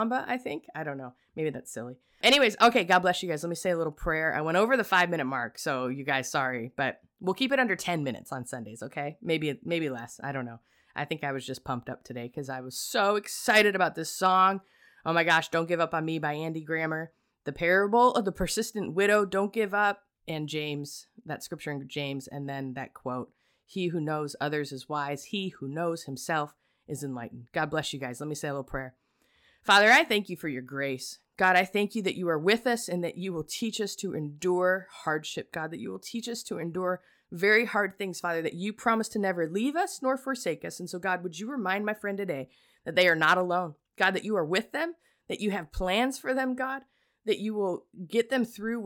I think I don't know. Maybe that's silly. Anyways, okay. God bless you guys. Let me say a little prayer. I went over the five minute mark, so you guys, sorry, but we'll keep it under ten minutes on Sundays. Okay, maybe maybe less. I don't know. I think I was just pumped up today because I was so excited about this song. Oh my gosh! Don't give up on me by Andy Grammer. The parable of the persistent widow. Don't give up. And James, that scripture in James, and then that quote: "He who knows others is wise. He who knows himself." is enlightened god bless you guys let me say a little prayer father i thank you for your grace god i thank you that you are with us and that you will teach us to endure hardship god that you will teach us to endure very hard things father that you promise to never leave us nor forsake us and so god would you remind my friend today that they are not alone god that you are with them that you have plans for them god that you will get them through